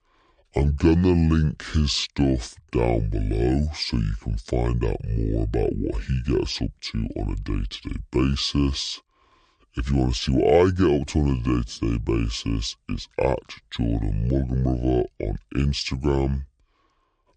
I'm going to link his stuff down below so you can find out more about what he gets up to on a day-to-day basis. If you want to see what I get up to on a day-to-day basis, it's at Jordan Mulligan on Instagram.